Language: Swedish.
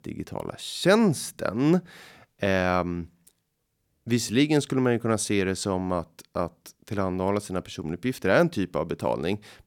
digitala tjänsten. Ehm. Visserligen skulle man ju kunna se det som att att tillhandahålla sina personuppgifter är en typ av betalning,